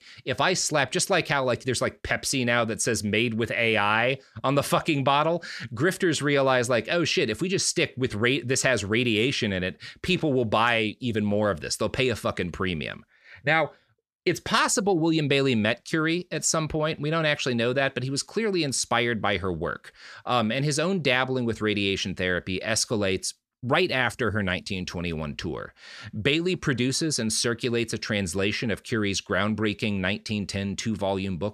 if I slap, just like how, like, there's like Pepsi now that says "made with AI" on the fucking bottle. Grifters realize, like, oh shit, if we just stick with rate, this has radiation in it, people will buy even more of this. They'll pay a fucking premium. Now, it's possible William Bailey met Curie at some point. We don't actually know that, but he was clearly inspired by her work um, and his own dabbling with radiation therapy escalates. Right after her 1921 tour, Bailey produces and circulates a translation of Curie's groundbreaking 1910 two-volume